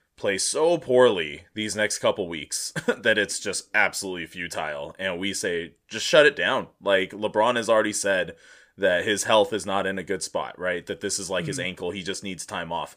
play so poorly these next couple weeks that it's just absolutely futile? And we say, just shut it down. Like, LeBron has already said that his health is not in a good spot, right? That this is like mm-hmm. his ankle. He just needs time off.